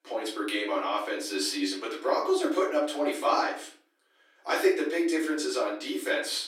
points per game on offense this season, but the Broncos are putting up 25. I think the big difference is on defense